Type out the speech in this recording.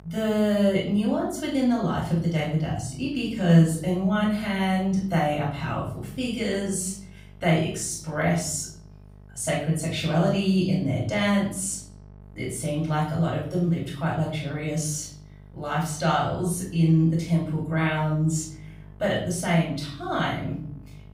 the nuance within the life of the Devadasi, because in one hand, they are powerful figures. They express sacred sexuality in their dance. It seemed like a lot of them lived quite luxurious lifestyles in the temple grounds. But at the same time,